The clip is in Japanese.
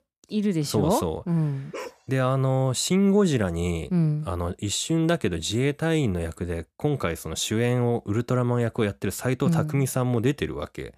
いるでしょそう,そう。うん、であのシン・ゴジラにあの一瞬だけど自衛隊員の役で今回その主演をウルトラマン役をやってる斉藤匠さんも出てるわけ